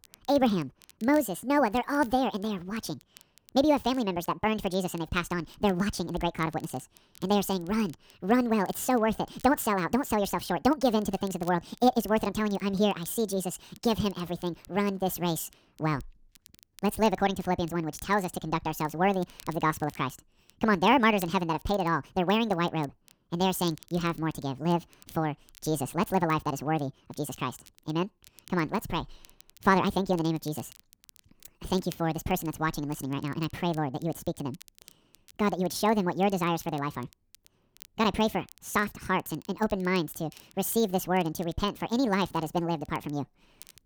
Abraham, Moses, Noah, they're all there and they are watching. Maybe you have family members that burned for Jesus and they've passed on. They're watching in the great cloud of witnesses. And they are saying, run, run well. It's so worth it. Don't sell out. Don't sell yourself short. Don't give in to the things of the world. It is worth it. I'm telling you, I'm here. I see Jesus. Give him everything. Run this race well. Let's live according to Philippians 1, which tells us to conduct ourselves worthy of the gospel of Christ. Come on, there are martyrs in heaven that have paid it all. They're wearing the white robe, and they are saying, You have more to give. Live for Jesus. Let's live a life that is worthy of Jesus Christ. Amen? Come on, let's pray. Father, I thank you in the name of Jesus. I thank you for this person that's watching and listening right now. And I pray, Lord, that you would speak to them. God, that you would show them what your desires for their life are. God, I pray for soft hearts and, and open minds to receive this word and to repent for any life that has been lived apart from you.